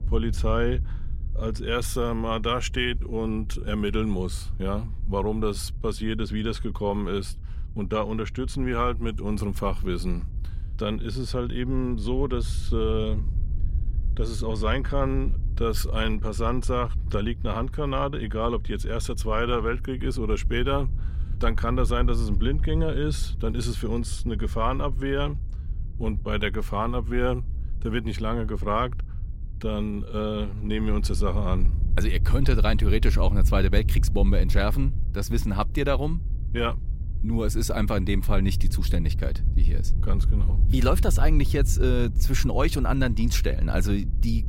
Polizei als erster mal dasteht und ermitteln muss, ja, warum das passiert ist, wie das gekommen ist. Und da unterstützen wir halt mit unserem Fachwissen. Dann ist es halt eben so, dass, äh, dass es auch sein kann, dass ein Passant sagt, da liegt eine Handgranate, egal ob die jetzt erster, zweiter Weltkrieg ist oder später. Dann kann das sein, dass es ein Blindgänger ist. Dann ist es für uns eine Gefahrenabwehr. Und bei der Gefahrenabwehr, da wird nicht lange gefragt, dann äh, nehmen wir uns die Sache an. Also ihr könntet rein theoretisch auch eine Zweite Weltkriegsbombe entschärfen. Das Wissen habt ihr darum? Ja. Nur es ist einfach in dem Fall nicht die Zuständigkeit, die hier ist. Ganz genau. Wie läuft das eigentlich jetzt äh, zwischen euch und anderen Dienststellen? Also die